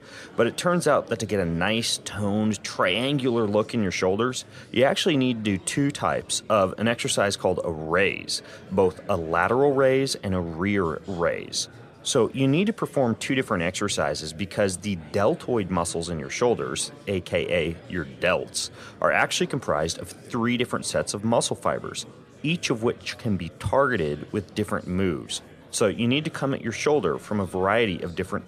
but it turns out that to get a nice toned triangular look in your shoulders, you actually need to do two types of an exercise called a raise, both a lateral raise and a rear raise. So, you need to perform two different exercises because the deltoid muscles in your shoulders, AKA your delts, are actually comprised of three different sets of muscle fibers, each of which can be targeted with different moves. So, you need to come at your shoulder from a variety of different